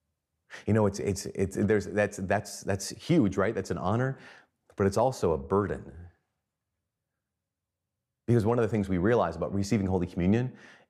you know it's it's it's there's that's that's that's huge right that's an honor but it's also a burden because one of the things we realize about receiving holy communion